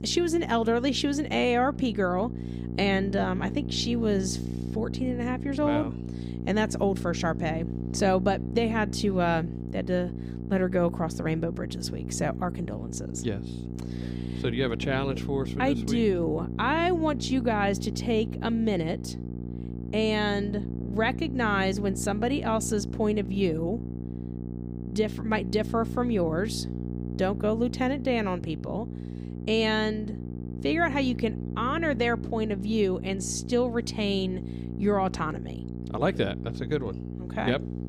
she was an elderly, she was an AARP girl. and um, i think she was 14 and a half years old. Wow. and that's old for a sharpei. so, but they had to, uh, they had to let her go across the rainbow bridge this week. so, our condolences. yes. So, do you have a challenge for us for I this week? I do. I want you guys to take a minute and recognize when somebody else's point of view differ, might differ from yours. Don't go Lieutenant Dan on people and figure out how you can honor their point of view and still retain your autonomy. I like that. That's a good one. Okay. Yep.